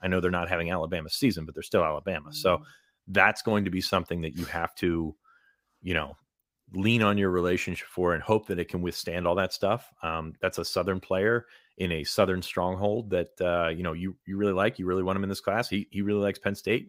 I know they're not having Alabama season, but they're still Alabama. Mm-hmm. So, that's going to be something that you have to, you know, lean on your relationship for and hope that it can withstand all that stuff. Um, that's a Southern player in a Southern stronghold that uh, you know you you really like, you really want him in this class. He, he really likes Penn State,